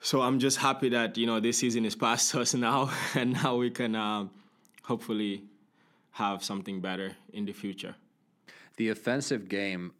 so I'm just happy that you know this season is past us now, and now we can um, hopefully have something better in the future. The offensive game